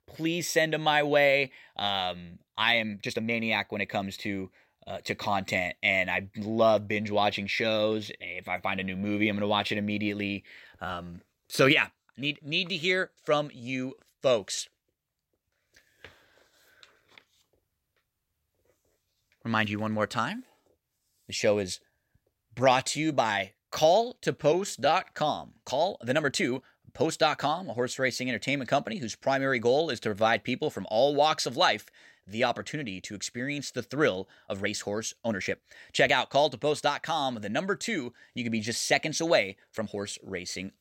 please send them my way. Um, I am just a maniac when it comes to uh, to content, and I love binge watching shows. If I find a new movie, I'm going to watch it immediately. Um, so yeah, need need to hear from you folks. Remind you one more time: the show is brought to you by. Call to post.com. Call the number two. Post.com, a horse racing entertainment company whose primary goal is to provide people from all walks of life the opportunity to experience the thrill of racehorse ownership. Check out call to post.com, the number two. You can be just seconds away from horse racing